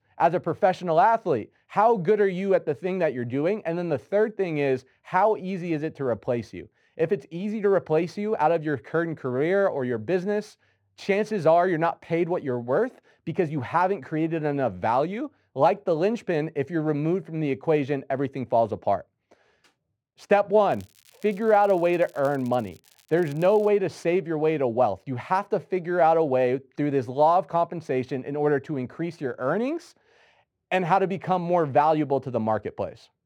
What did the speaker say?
as a professional athlete? How good are you at the thing that you're doing? And then the third thing is how easy is it to replace you? If it's easy to replace you out of your current career or your business, Chances are you're not paid what you're worth because you haven't created enough value. Like the linchpin, if you're removed from the equation, everything falls apart. Step one, figure out a way to earn money. There's no way to save your way to wealth. You have to figure out a way through this law of compensation in order to increase your earnings and how to become more valuable to the marketplace.